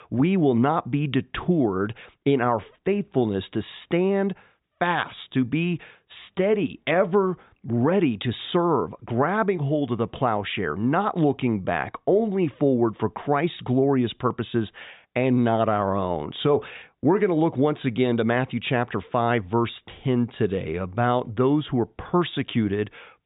we will not be detoured in our faithfulness to stand fast, to be steady ever. Ready to serve, grabbing hold of the plowshare, not looking back, only forward for Christ's glorious purposes and not our own. So we're going to look once again to Matthew chapter 5, verse 10 today about those who are persecuted